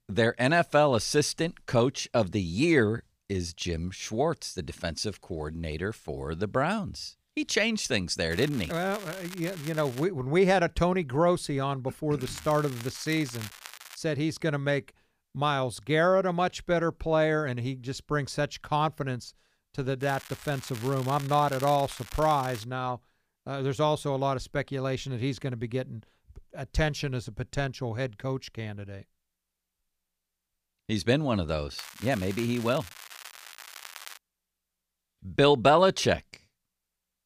Their NFL Assistant Coach of the Year is Jim Schwartz, the defensive coordinator for the Browns. He changed things there, didn't he? Well, you know, we, when we had a Tony Grossi on before the start of the season, said he's going to make Miles Garrett a much better player, and he just brings such confidence to the, that defensive room. I'm not at all surprised now. Uh, there's also a lot of speculation that he's going to be getting attention as a potential head coach candidate. He's been one of those. Yeah, maybe he will. Bill Belichick.